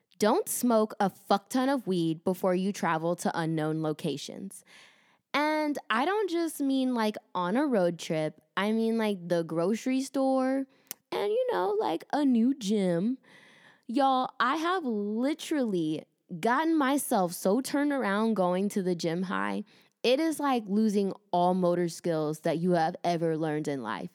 don't smoke a fuck ton of weed before you travel to unknown locations. And I don't just mean like on a road trip, I mean like the grocery store. And you know, like a new gym. Y'all, I have literally gotten myself so turned around going to the gym high. It is like losing all motor skills that you have ever learned in life.